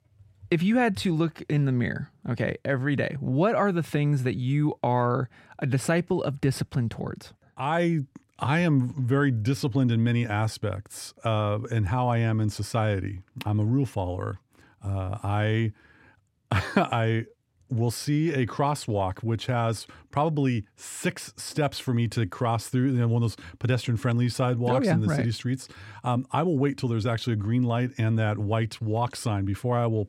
if you had to look in the mirror, okay, every day, what are the things that you are a disciple of discipline towards? I I am very disciplined in many aspects, and uh, how I am in society, I'm a rule follower. Uh, I I. We'll see a crosswalk which has probably six steps for me to cross through, you know, one of those pedestrian friendly sidewalks oh, yeah, in the right. city streets. Um, I will wait till there's actually a green light and that white walk sign before I will